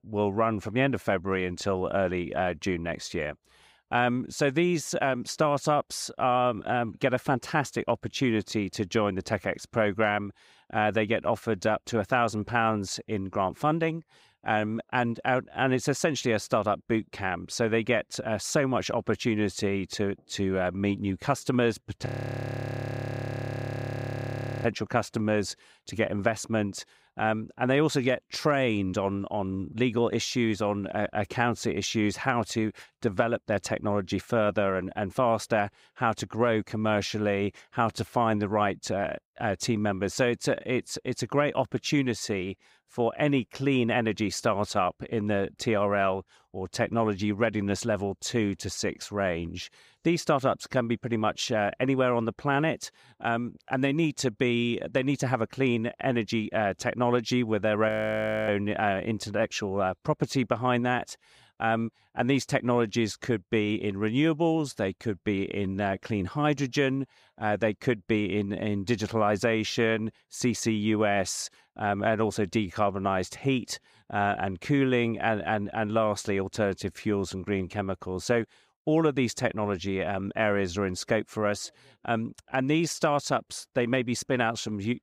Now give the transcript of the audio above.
will run from the end of February until early uh, June next year. Um, so these um, startups um, um, get a fantastic opportunity to join the TechX program. Uh, they get offered up to thousand pounds in grant funding, um, and out, and it's essentially a startup boot camp. So they get uh, so much opportunity to to uh, meet new customers, potential customers, to get investment. Um, and they also get trained on, on legal issues, on uh, accountancy issues, how to develop their technology further and, and faster, how to grow commercially, how to find the right uh, uh, team members. So it's a, it's it's a great opportunity for any clean energy startup in the TRL or technology readiness level two to six range these startups can be pretty much uh, anywhere on the planet um, and they need to be they need to have a clean energy uh, technology with their own uh, intellectual uh, property behind that um, and these technologies could be in renewables they could be in uh, clean hydrogen uh, they could be in, in digitalization ccus um, and also decarbonized heat uh, and cooling and, and and lastly alternative fuels and green chemicals so all of these technology um, areas are in scope for us, um, and these startups they may be spin out from u-